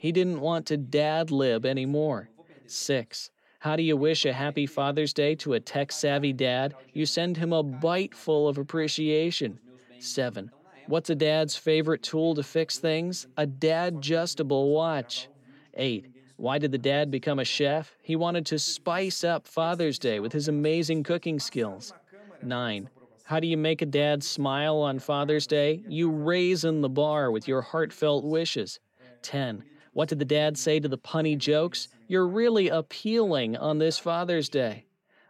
He didn't want to dad-lib anymore. 6. How do you wish a happy Father's Day to a tech-savvy dad? You send him a bite full of appreciation. 7. What's a dad's favorite tool to fix things? A dad-justible watch. 8. Why did the dad become a chef? He wanted to spice up Father's Day with his amazing cooking skills. 9. How do you make a dad smile on Father's Day? You raise the bar with your heartfelt wishes. 10. What did the dad say to the punny jokes? You're really appealing on this Father's Day.